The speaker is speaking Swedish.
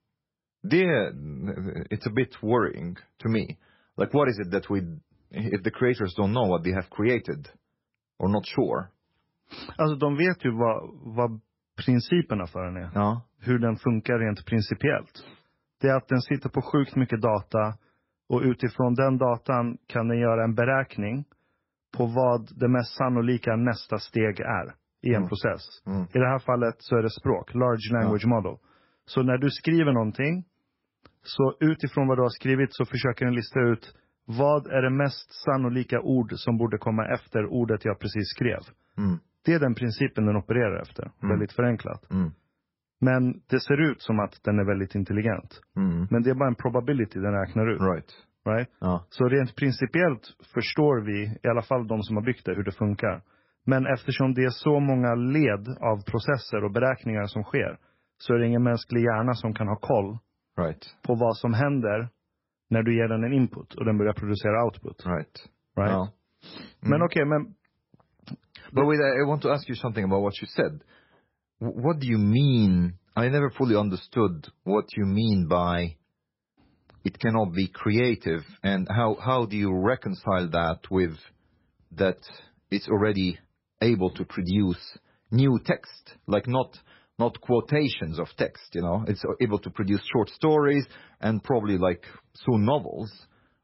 Det är like it that we... If the creators don't know what they have created. Or not sure. Alltså De vet ju vad, vad principerna för den är. Ja. Hur den funkar rent principiellt. Det är att den sitter på sjukt mycket data. Och utifrån den datan kan den göra en beräkning på vad det mest sannolika nästa steg är i en mm. process. Mm. I det här fallet så är det språk. Large language ja. model. Så när du skriver någonting så utifrån vad du har skrivit så försöker den lista ut vad är det mest sannolika ord som borde komma efter ordet jag precis skrev. Mm. Det är den principen den opererar efter, mm. väldigt förenklat. Mm. Men det ser ut som att den är väldigt intelligent. Mm. Men det är bara en probability den räknar ut. Right. Right? Ja. Så rent principiellt förstår vi, i alla fall de som har byggt det, hur det funkar. Men eftersom det är så många led av processer och beräkningar som sker så är det ingen mänsklig hjärna som kan ha koll. Right. output. Right. Right. Oh. Mm. Men okay, men but okej, they... But I want to ask you something about what you said. What do you mean? I never fully understood what you mean by it cannot be creative and how how do you reconcile that with that it's already able to produce new text like not not quotations of text you know it's able to produce short stories and probably like soon novels